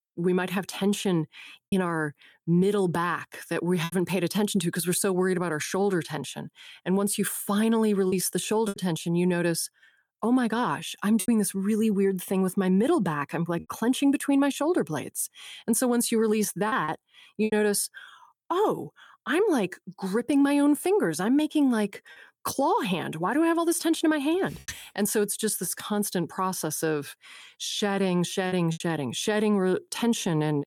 we might have tension in our middle back that we haven't paid attention to because we're so worried about our shoulder tension and once you finally release the shoulder tension you notice oh my gosh i'm doing this really weird thing with my middle back i'm like clenching between my shoulder blades and so once you release that you notice oh I'm like gripping my own fingers. I'm making like claw hand. Why do I have all this tension in my hand? And so it's just this constant process of shedding, shedding, shedding, shedding tension and